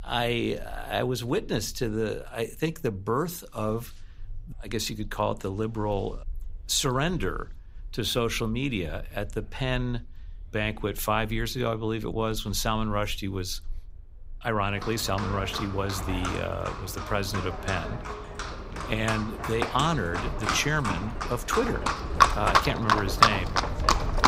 i I was witness to the i think the birth of i guess you could call it the liberal surrender to social media at the Penn banquet five years ago, I believe it was when Salman Rushdie was ironically salman Rushdie was the uh, was the president of Penn and they honored the chairman of twitter uh, i can't remember his name